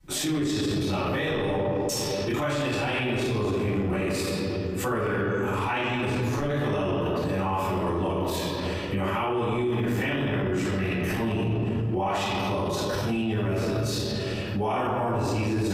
sewage system is not available The question is, how are you going to dispose of human waste? Further, hygiene is a critical element and often overlooked. You know, how will you and your family members remain clean? Washing clothes, clean your residence. Waterborne diseases